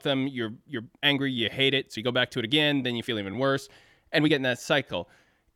them you're you're angry you hate it so you go back to it again then you feel even worse and we get in that cycle.